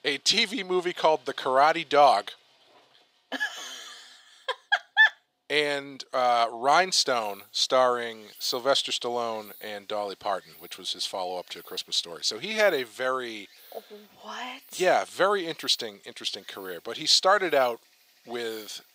A TV movie called The Karate Dog. and uh Rhinestone starring Sylvester Stallone and Dolly Parton which was his follow up to A Christmas Story. So he had a very what? Yeah, very interesting interesting career, but he started out with